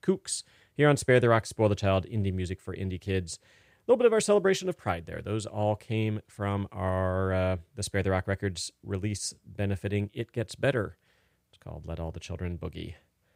Kooks. Here on Spare the Rock, Spoil the Child, indie music for indie kids little bit of our celebration of pride there. Those all came from our uh, the Spare the Rock records release benefiting. It gets better. It's called Let All the Children